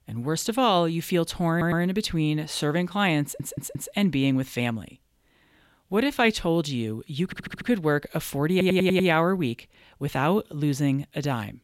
and worst of all, you feel torn between serving clients and being with family. What if I told you you could work a 40 hour week without losing a dime?